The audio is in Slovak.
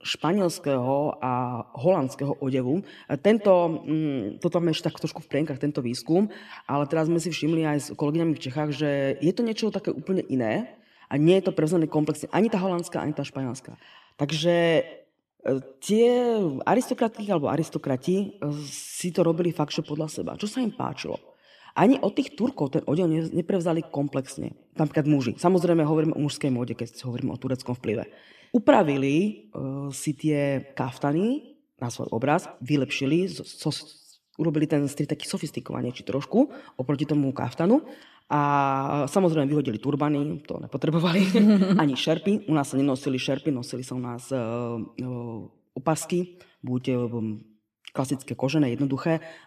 španielského a holandského odevu. Tento, toto máme ešte tak trošku v prienkách, tento výskum, ale teraz sme si všimli aj s kolegyňami v Čechách, že je to niečo také úplne iné a nie je to prevzané komplexne ani tá holandská, ani tá španielská. Takže tie aristokratky alebo aristokrati si to robili fakt, že podľa seba. Čo sa im páčilo? Ani od tých turkov ten oddiel neprevzali komplexne. Napríklad muži. Samozrejme hovoríme o mužskej móde, keď hovoríme o tureckom vplyve. Upravili uh, si tie kaftany na svoj obraz, vylepšili, so, so, urobili ten stri taký sofistikovaný, či trošku, oproti tomu kaftanu. A uh, samozrejme vyhodili turbany, to nepotrebovali. Ani šerpy. U nás sa nenosili šerpy, nosili sa u nás opasky. Uh, uh, Bude klasické kožené, jednoduché,